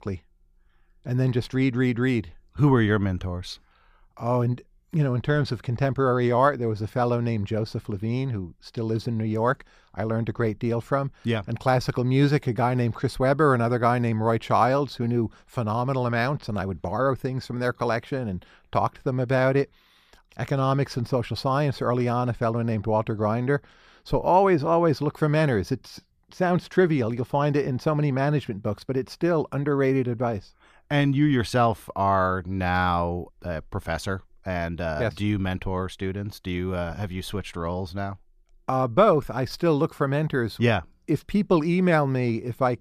and then just read, read, read. Who were your mentors? Oh, and, you know, in terms of contemporary art, there was a fellow named Joseph Levine who still lives in New York, I learned a great deal from. Yeah. And classical music, a guy named Chris Weber, another guy named Roy Childs who knew phenomenal amounts, and I would borrow things from their collection and talk to them about it. Economics and social science, early on, a fellow named Walter Grinder. So always, always look for mentors. It's, sounds trivial you'll find it in so many management books but it's still underrated advice and you yourself are now a professor and uh, yes. do you mentor students do you uh, have you switched roles now uh, both i still look for mentors yeah if people email me if i